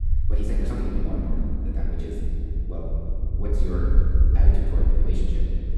But he's saying there's something even more important than that, which is well, what's your attitude toward and relationship